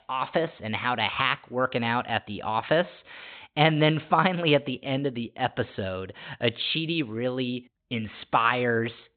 office and how to hack working out at the office. And then finally, at the end of the episode, a cheaty, really. Inspires